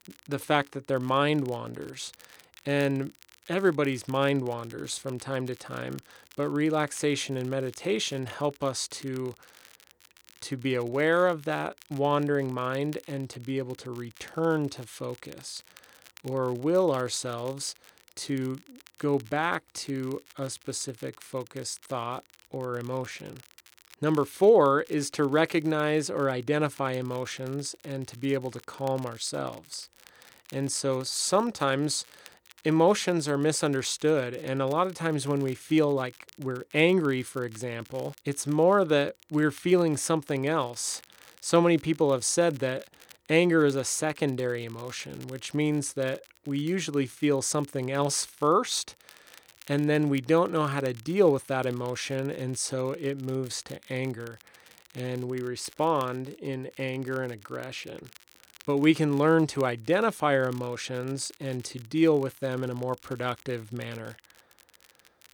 the fact that their mind wanders and everybody's mind wanders from time to time but relaxation and meditation help us to to be aware of that wandering mind and to be able to return to focus or will ourselves to Go back to a specific focused thought or emotion. Number four is to recognize or identify emotions and to be able to calm ourselves. And so sometimes emotions are misunderstood, and a lot of times when we feel like we're angry, for example, it's more that we're feeling something else. So many people have said that anger is a secondary emotion, which means that. We usually feel something else first, and then we don't know how to deal with that emotion, and so it moves to anger, and we respond in anger and aggression. But we can learn to identify our emotions and to deal with them in a more productive manner.